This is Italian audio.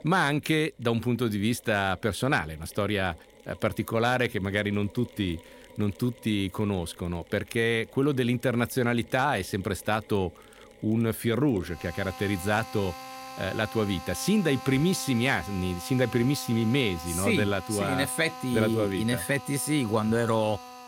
ma anche da un punto di vista personale, una storia particolare che magari non tutti, non tutti conoscono, perché quello dell'internazionalità è sempre stato un fil rouge che ha caratterizzato eh, la tua vita, sin dai primissimi anni, sin dai primissimi mesi sì, no, della, tua, sì, in effetti, della tua vita. In effetti sì, quando ero